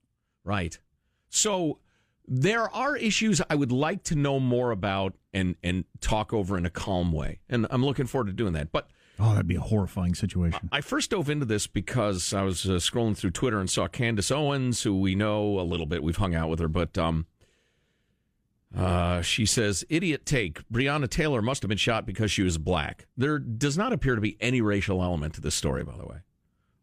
Right. So. There are issues I would like to know more about and and talk over in a calm way. And I'm looking forward to doing that. But oh, that'd be a horrifying situation. I first dove into this because I was scrolling through Twitter and saw Candace Owens, who we know a little bit. We've hung out with her, but um uh she says idiot take Brianna Taylor must have been shot because she was black. There does not appear to be any racial element to this story, by the way.